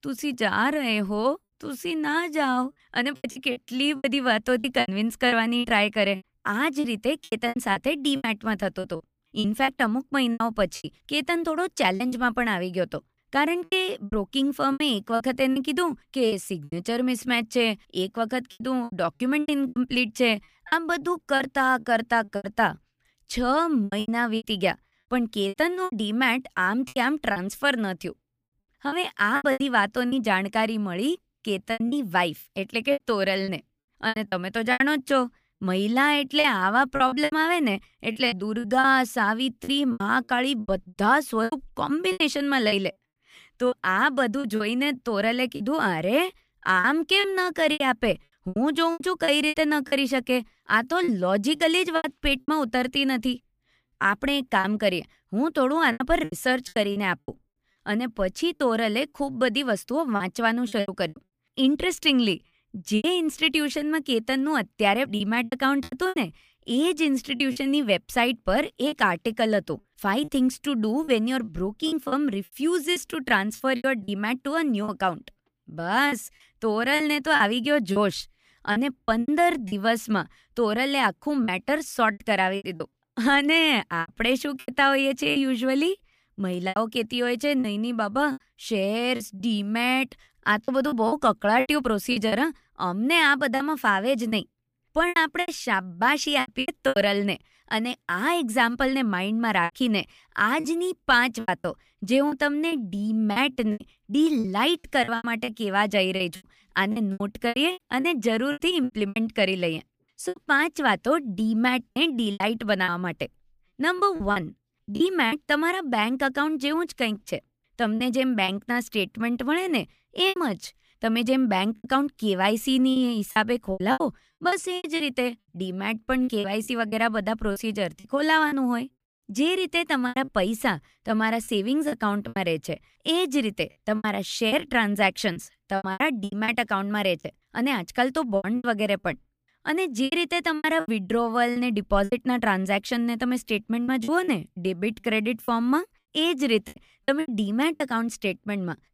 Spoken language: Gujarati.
તુસી જા રહે હો તુસી ના જાઓ અને પછી કેટલી બધી વાતોથી કન્વિન્સ કરવાની ટ્રાય કરે આ જ રીતે કેતન સાથે ડીમેટમાં થતો હતો ઇનફેક્ટ અમુક મહિનાઓ પછી કેતન થોડો ચેલેન્જમાં પણ આવી ગયો હતો કારણ કે બ્રોકિંગ ફર્મે એક વખત એને કીધું કે સિગ્નેચર મિસમેચ છે એક વખત કીધું ડોક્યુમેન્ટ ઇનકમ્પ્લીટ છે આમ બધું કરતા કરતા કરતા છ મહિના વીતી ગયા પણ કેતનનું ડીમેટ આમથી આમ ટ્રાન્સફર ન થયું હવે આ બધી વાતોની જાણકારી મળી કેતનની વાઈફ એટલે કે તોરલને અને તમે તો જાણો જ છો મહિલા એટલે આવા પ્રોબ્લેમ આવે ને એટલે દુર્ગા સાવિત્રી મહાકાળી બધા સ્વરૂપ કોમ્બિનેશનમાં લઈ લે તો આ બધું જોઈને તોરલે કીધું અરે આમ કેમ ન કરી આપે હું જોઉં છું કઈ રીતે ન કરી શકે આ તો લોજિકલી જ વાત પેટમાં ઉતરતી નથી આપણે એક કામ કરીએ હું થોડું આના પર રિસર્ચ કરીને આપું અને પછી તોરલે ખૂબ બધી વસ્તુઓ વાંચવાનું શરૂ કર્યું ઇન્ટરેસ્ટિંગલી જે ઇન્સ્ટિટ્યુશનમાં કેતનનું અત્યારે ડીમેટ એકાઉન્ટ હતું ને એ જ ઇન્સ્ટિટ્યુશનની વેબસાઇટ પર એક આર્ટિકલ હતું five things to do when your broking firm રિફ્યુઝિસ two transfer your demat to a new account બસ તોરલને તો આવી ગયો જોશ અને પંદર દિવસમાં તોરલે આખું મેટર સોર્ટ કરાવી દીધો અને આપણે શું કહેતા હોઈએ છીએ યુઝઅલી મહિલાઓ કહેતી હોય છે નહીં બાબા શેર્સ ડીમેટ આ તો બધું બહુ કકળાટ્યું પ્રોસીજર હા અમને આ બધામાં ફાવે જ નહીં પણ આપણે શાબાશી આપીએ તોરલને અને આ એક્ઝામ્પલને માઇન્ડમાં રાખીને આજની પાંચ વાતો જે હું તમને ડી લાઈટ કરવા માટે કહેવા જઈ રહી છું આને નોટ કરીએ અને જરૂરથી ઇમ્પ્લિમેન્ટ કરી લઈએ સો પાંચ વાતો ડીમેટને ડી લાઈટ બનાવવા માટે નંબર વન ડીમેટ તમારા બેંક એકાઉન્ટ જેવું જ કંઈક છે તમને જેમ બેંકના સ્ટેટમેન્ટ મળે ને એમ જ તમે જેમ બેંક એકાઉન્ટ કેવાયસી ની હિસાબે ખોલાવો બસ એ જ રીતે ડીમેટ પણ કેવાયસી વગેરે બધા પ્રોસીજરથી ખોલાવાનું હોય જે રીતે તમારા પૈસા તમારા સેવિંગ્સ એકાઉન્ટમાં રહે છે એ જ રીતે તમારા શેર ટ્રાન્ઝેક્શન્સ તમારા ડીમેટ એકાઉન્ટમાં રહે છે અને આજકાલ તો બોન્ડ્સ વગેરે પણ અને જે રીતે તમારા વિડ્રોવલ ને ડિપોઝિટના ટ્રાન્ઝેક્શનને તમે સ્ટેટમેન્ટમાં જુઓ ને ડેબિટ ક્રેડિટ ફોર્મમાં એ જ રીતે તમે ડીમેટ એકાઉન્ટ સ્ટેટમેન્ટમાં